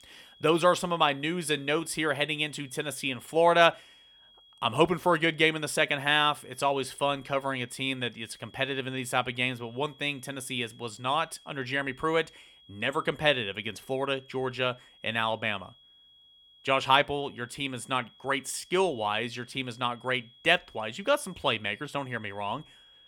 Those are some of my news and notes here heading into Tennessee and Florida. I'm hoping for a good game in the second half. It's always fun covering a team that is competitive in these type of games. But one thing Tennessee is was not under Jeremy Pruitt, never competitive against Florida, Georgia, and Alabama. Josh Heupel, your team is not great skill-wise. Your team is not great depth-wise. You've got some playmakers, don't hear me wrong.